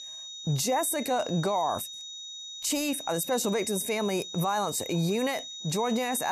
Jessica Garth, Chief of the Special Victims Family Violence Unit, Georgia,